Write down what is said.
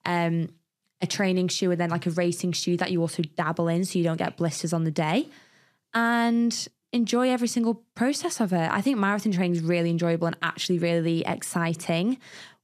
a training shoe and then like a racing shoe that you also dabble in, so you don't get blisters on the day, and enjoy every single process of it. I think marathon training is really enjoyable and actually really exciting